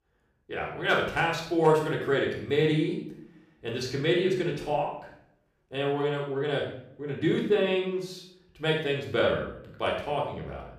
Yeah, we're going to have a task force. We're going to create a committee. And this committee is going to talk, and we're going to, we're, going to, we're going to do things to make things better by talking about it.